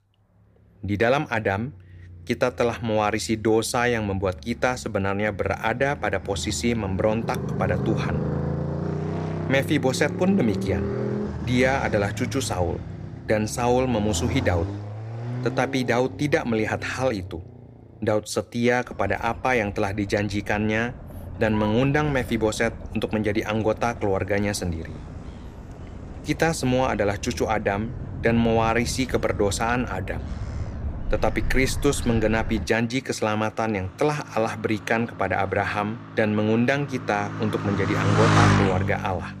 Di dalam Adam, kita telah mewarisi dosa yang membuat kita sebenarnya berada pada posisi memberontak kepada Tuhan. Mephiboset pun demikian. Dia adalah cucu Saul dan Saul memusuhi Daud. Tetapi Daud tidak melihat hal itu. Daud setia kepada apa yang telah dijanjikannya dan mengundang Mephiboset untuk menjadi anggota keluarganya sendiri. Kita semua adalah cucu Adam dan mewarisi keberdosaan Adam. Tetapi Kristus menggenapi janji keselamatan yang telah Allah berikan kepada Abraham dan mengundang kita untuk menjadi anggota keluarga Allah.